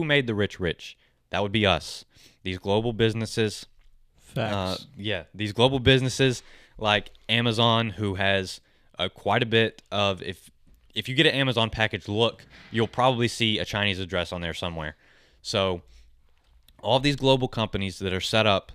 made the rich rich? That would be us. These global businesses. Facts. Uh, yeah, these global businesses. Like Amazon who has a, quite a bit of if if you get an Amazon package look you'll probably see a Chinese address on there somewhere so all these global companies that are set up